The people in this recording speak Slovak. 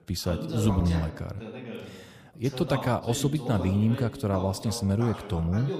zubný lekár. Je to taká osobitná výnimka, ktorá vlastne smeruje k tomu,